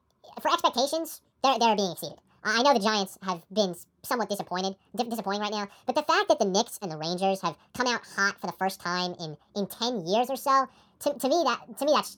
for expectations they're they're being exceeded I know the Giants have been somewhat disappointed diff- disappointing right now but the fact that the Knicks and the Rangers have come out hot for the first time in in 10 years or so to, to me that to me that's